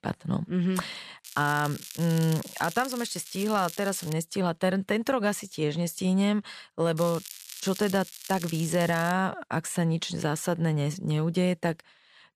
No. Mm-hmm. A, a tam som ešte stihla teraz som nestihla, ten trok asi tiež nestihnem lebo čo teda tak vyzerá, ak sa nič zásadné ne, neudeje, tak